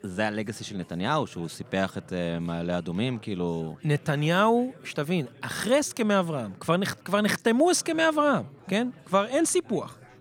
זה הלגאסי של נתניהו, שהוא סיפח את אה, מעלה אדומים, כאילו... נתניהו, שתבין, אחרי הסכמי אברהם, כבר נחתמו נכ... הסכמי אברהם, כן? כבר אין סיפוח,